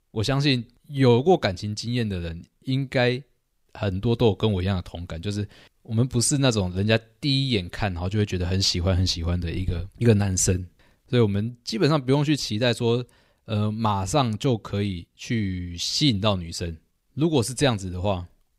我相信有过感情经验的人，应该很多都有跟我一样的同感，就是我们不是那种人家第一眼看然后就会觉得很喜欢、很喜欢的一个一个男生，所以我们基本上不用去期待说，呃，马上就可以去吸引到女生。如果是这样子的话